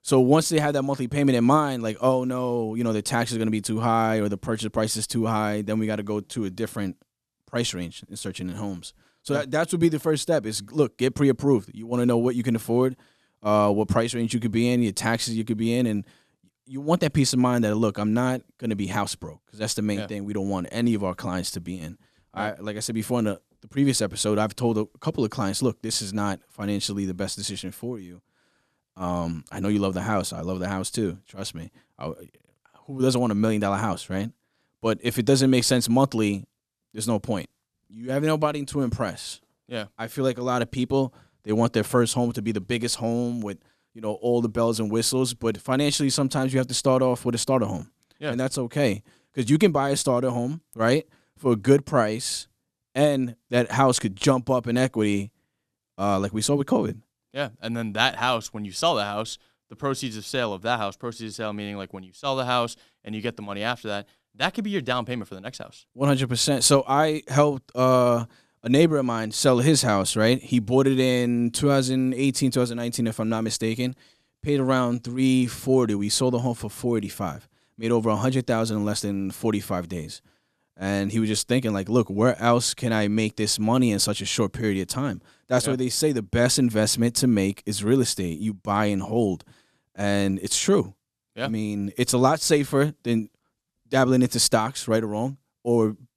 So once they have that monthly payment in mind, like, oh, no, you know, the tax is going to be too high or the purchase price is too high, then we got to go to a different price range in searching in homes. So right. that would be the first step is, look, get pre-approved. You want to know what you can afford, uh, what price range you could be in, your taxes you could be in, and you want that peace of mind that look i'm not going to be house broke because that's the main yeah. thing we don't want any of our clients to be in right. I, like i said before in the, the previous episode i've told a couple of clients look this is not financially the best decision for you um, i know you love the house i love the house too trust me I, who doesn't want a million dollar house right but if it doesn't make sense monthly there's no point you have nobody to impress yeah i feel like a lot of people they want their first home to be the biggest home with you know, all the bells and whistles, but financially sometimes you have to start off with a starter home yeah. and that's okay because you can buy a starter home right for a good price and that house could jump up in equity. Uh, like we saw with COVID. Yeah. And then that house, when you sell the house, the proceeds of sale of that house proceeds of sale, meaning like when you sell the house and you get the money after that, that could be your down payment for the next house. 100%. So I helped, uh, a neighbor of mine sell his house right he bought it in 2018 2019 if i'm not mistaken paid around 340 we sold the home for 485 made over 100000 in less than 45 days and he was just thinking like look where else can i make this money in such a short period of time that's yeah. why they say the best investment to make is real estate you buy and hold and it's true yeah. i mean it's a lot safer than dabbling into stocks right or wrong or